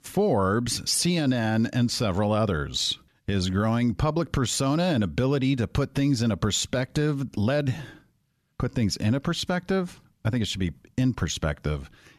Forbes, CNN, and several others. His growing public persona and ability to put things in a perspective led. Put things in a perspective? I think it should be in perspective.